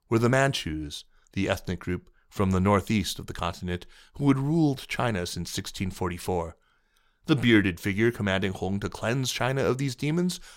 were the Manchus, the ethnic group from the northeast of the continent, who had ruled China since 1644. The bearded figure commanding Hong to cleanse China of these demons